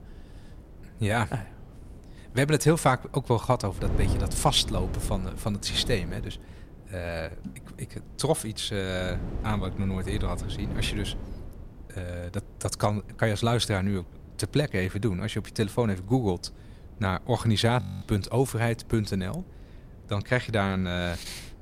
Uh... Ja. Ah, ja, we hebben het heel vaak ook wel gehad over dat beetje dat vastlopen van, de, van het systeem. Hè. Dus uh, ik, ik trof iets uh, aan wat ik nog nooit eerder had gezien. Als je dus, uh, dat, dat kan, kan je als luisteraar nu ook ter plekke even doen. Als je op je telefoon even googelt naar organisaties.overheid.nl, dan krijg je daar een,